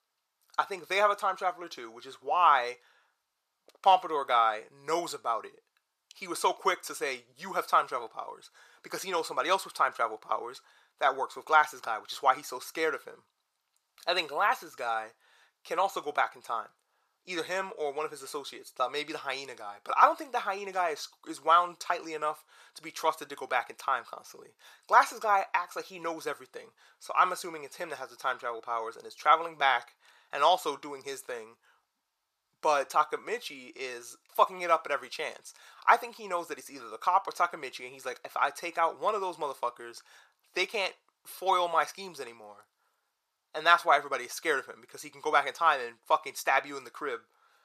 I think they have a time traveler too, which is why Pompadour guy knows about it. He was so quick to say you have time travel powers because he knows somebody else with time travel powers that works with glasses guy, which is why he's so scared of him. I think glasses guy can also go back in time. Either him or one of his associates, maybe the hyena guy, but I don't think the hyena guy is is wound tightly enough to be trusted to go back in time constantly. Glasses guy acts like he knows everything. So I'm assuming it's him that has the time travel powers and is traveling back And also doing his thing. But Takamichi is fucking it up at every chance. I think he knows that it's either the cop or Takamichi and he's like, if I take out one of those motherfuckers, they can't foil my schemes anymore. And that's why everybody's scared of him, because he can go back in time and fucking stab you in the crib.